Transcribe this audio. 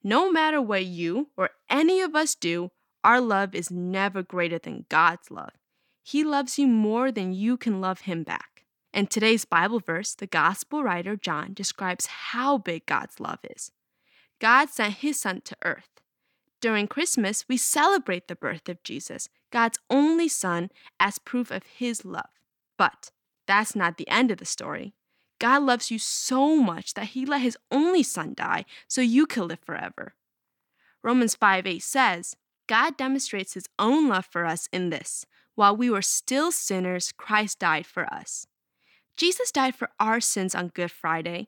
No matter what you or any of us do, our love is never greater than God's love. He loves you more than you can love him back. In today's Bible verse, the Gospel writer John describes how big God's love is God sent his Son to earth. During Christmas, we celebrate the birth of Jesus, God's only Son, as proof of his love. But that's not the end of the story. God loves you so much that he let his only son die so you can live forever. Romans 5 8 says, God demonstrates his own love for us in this. While we were still sinners, Christ died for us. Jesus died for our sins on Good Friday.